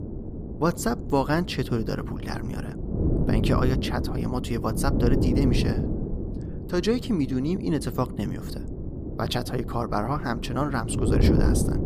واتساپ واقعا چطوری داره پول در میاره؟ و اینکه آیا چت های ما توی واتساپ داره دیده میشه؟ تا جایی که میدونیم این اتفاق نمیفته. و چت های کاربرها همچنان رمزگذاری شده هستند